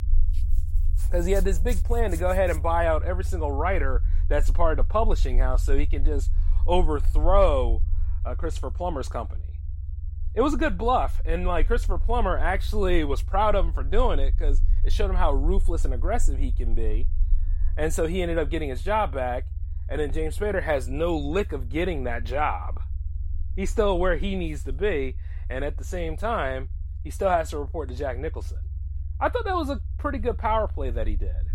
he had this big plan to go ahead and buy out every single writer that's a part of the publishing house. So he can just overthrow uh, Christopher Plummer's company. It was a good bluff, and like Christopher Plummer actually was proud of him for doing it because it showed him how ruthless and aggressive he can be. And so he ended up getting his job back, and then James Spader has no lick of getting that job. He's still where he needs to be, and at the same time, he still has to report to Jack Nicholson. I thought that was a pretty good power play that he did.